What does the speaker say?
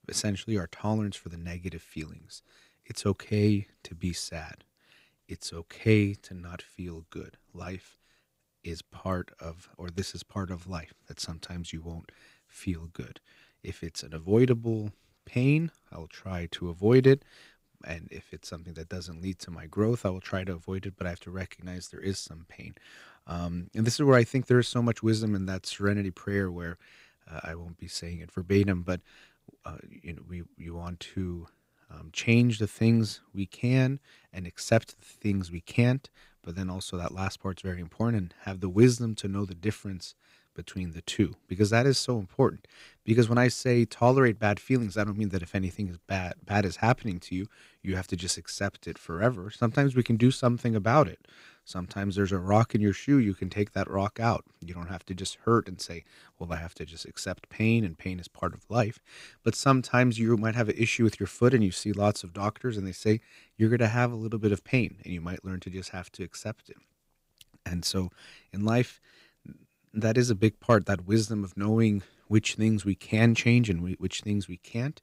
essentially our tolerance for the negative feelings. It's okay to be sad it's okay to not feel good life is part of or this is part of life that sometimes you won't feel good if it's an avoidable pain I'll try to avoid it and if it's something that doesn't lead to my growth I will try to avoid it but I have to recognize there is some pain um, and this is where I think there is so much wisdom in that serenity prayer where uh, I won't be saying it verbatim but uh, you know we you want to, um, change the things we can and accept the things we can't. But then also that last part's very important. And have the wisdom to know the difference between the two because that is so important because when i say tolerate bad feelings i don't mean that if anything is bad bad is happening to you you have to just accept it forever sometimes we can do something about it sometimes there's a rock in your shoe you can take that rock out you don't have to just hurt and say well i have to just accept pain and pain is part of life but sometimes you might have an issue with your foot and you see lots of doctors and they say you're going to have a little bit of pain and you might learn to just have to accept it and so in life that is a big part that wisdom of knowing which things we can change and we, which things we can't.